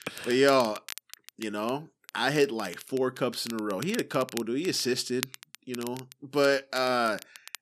but y'all you know i hit like four cups in a row he had a couple do he assisted you know but uh